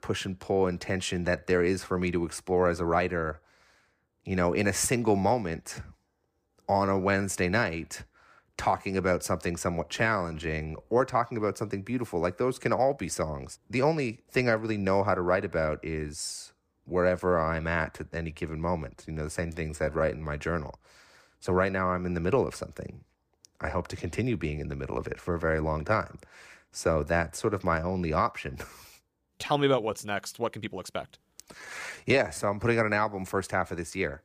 push and pull and tension that there is for me to explore as a writer, you know in a single moment on a Wednesday night, talking about something somewhat challenging or talking about something beautiful, like those can all be songs. The only thing I really know how to write about is wherever I 'm at at any given moment, you know the same things I'd write in my journal, so right now i 'm in the middle of something. I hope to continue being in the middle of it for a very long time. So that's sort of my only option. Tell me about what's next. What can people expect? Yeah. So I'm putting out an album first half of this year.